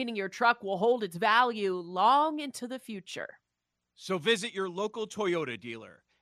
your truck will hold its value long into the future. So visit your local Toyota dealer